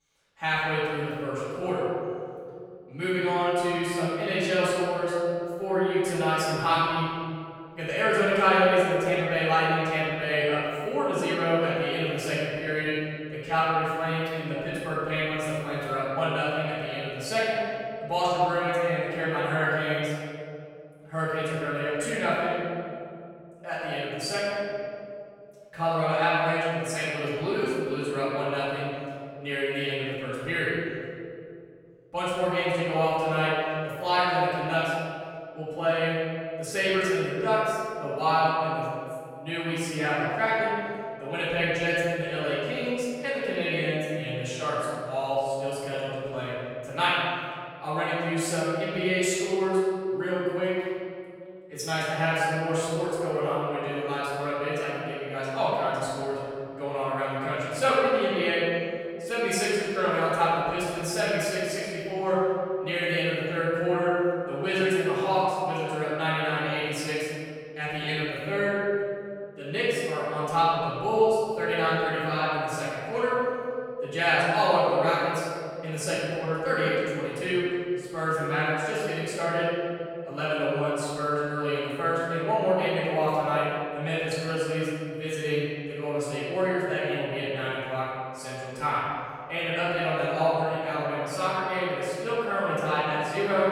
halfway through the first quarter. Moving on to some NHL scores for you tonight. Some hockey. You got the Arizona Coyotes and the Tampa Bay Lightning. Tampa Bay up four to zero at the end of the second period the calgary flames and the pittsburgh penguins the flames are up 1-0 at the end of the second the boston bruins and the carolina hurricanes hurricanes are currently up 2-0 at the end of the second colorado avalanche and the st louis blues the blues are up 1-0 nearing the end of the first period bunch more games to go off tonight the flyers and the canucks will play the sabres and the ducks the wild and the newly seattle kraken the Winnipeg Jets and the LA Kings and the Canadians and the Sharks were all still scheduled to play tonight. I'll run you through some NBA scores real quick. It's nice to have some more sports going on when we do the live score updates. I can give you guys all kinds of scores going on around the country. So in the NBA, 76ers currently on top of the Pistons, 76-64 nearing the end of the third quarter. The Wizards and the Hawks, Wizards are up 99 to 86 at the end of the third. The Knicks are on top of the Bulls, 39 35 in the second quarter. The Jazz all over the Rockets in the second quarter, 38 22. Spurs and Mavericks just getting started, 11 1. Spurs early in the first. And one more game to go off tonight the Memphis Grizzlies visiting the Golden State Warriors. That game will be at 9 o'clock Central Time. And an update on that Auburn and Alabama soccer game it is still currently tied at 0